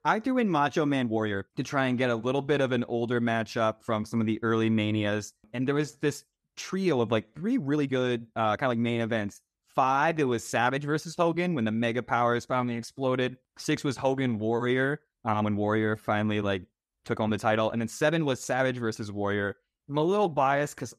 I threw in Macho Man Warrior to try and get a little bit of an older matchup from some of the early Manias. And there was this trio of like three really good, uh kind of like main events. Five, it was Savage versus Hogan when the mega powers finally exploded. Six was Hogan Warrior um, when Warrior finally like took home the title and then seven was savage versus warrior i'm a little biased because